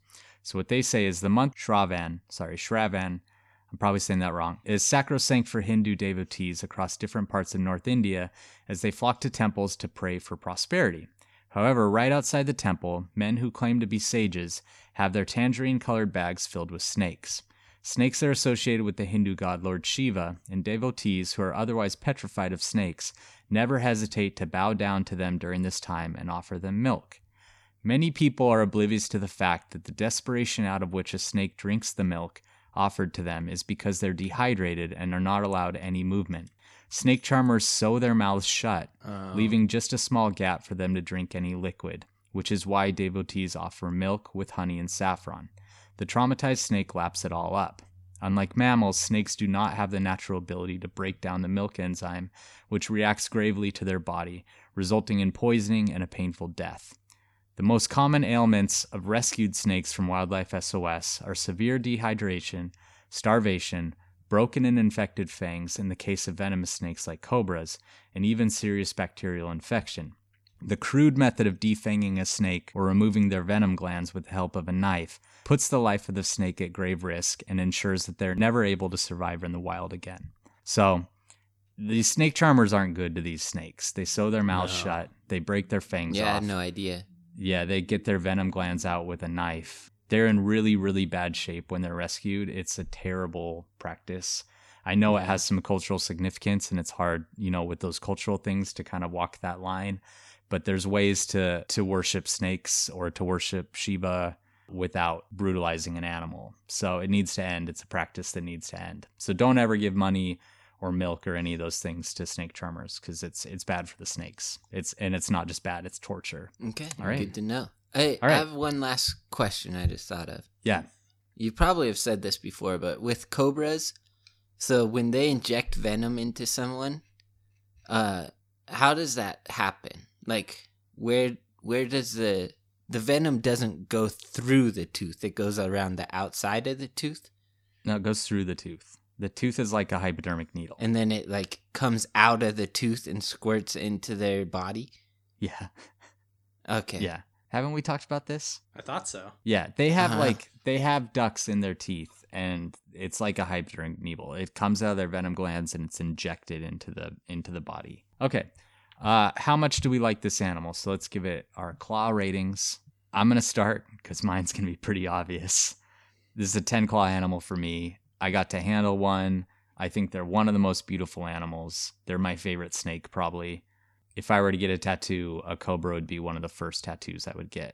So, what they say is the month Shravan, sorry, Shravan. I'm probably saying that wrong, it is sacrosanct for Hindu devotees across different parts of North India as they flock to temples to pray for prosperity. However, right outside the temple, men who claim to be sages have their tangerine colored bags filled with snakes. Snakes are associated with the Hindu god Lord Shiva, and devotees who are otherwise petrified of snakes never hesitate to bow down to them during this time and offer them milk. Many people are oblivious to the fact that the desperation out of which a snake drinks the milk. Offered to them is because they're dehydrated and are not allowed any movement. Snake charmers sew their mouths shut, um. leaving just a small gap for them to drink any liquid, which is why devotees offer milk with honey and saffron. The traumatized snake laps it all up. Unlike mammals, snakes do not have the natural ability to break down the milk enzyme, which reacts gravely to their body, resulting in poisoning and a painful death. The most common ailments of rescued snakes from Wildlife SOS are severe dehydration, starvation, broken and infected fangs in the case of venomous snakes like cobras, and even serious bacterial infection. The crude method of defanging a snake or removing their venom glands with the help of a knife puts the life of the snake at grave risk and ensures that they're never able to survive in the wild again. So these snake charmers aren't good to these snakes. They sew their mouths no. shut, they break their fangs yeah, off. Yeah, I had no idea. Yeah, they get their venom glands out with a knife. They're in really, really bad shape when they're rescued. It's a terrible practice. I know it has some cultural significance and it's hard, you know, with those cultural things to kind of walk that line. But there's ways to, to worship snakes or to worship Shiva without brutalizing an animal. So it needs to end. It's a practice that needs to end. So don't ever give money or milk or any of those things to snake charmers because it's it's bad for the snakes it's and it's not just bad it's torture okay all right good to know i, I right. have one last question i just thought of yeah you probably have said this before but with cobras so when they inject venom into someone uh how does that happen like where where does the the venom doesn't go through the tooth it goes around the outside of the tooth no it goes through the tooth the tooth is like a hypodermic needle and then it like comes out of the tooth and squirts into their body yeah okay yeah haven't we talked about this i thought so yeah they have uh-huh. like they have ducts in their teeth and it's like a hypodermic needle it comes out of their venom glands and it's injected into the into the body okay uh how much do we like this animal so let's give it our claw ratings i'm going to start cuz mine's going to be pretty obvious this is a 10 claw animal for me I got to handle one. I think they're one of the most beautiful animals. They're my favorite snake, probably. If I were to get a tattoo, a cobra would be one of the first tattoos I would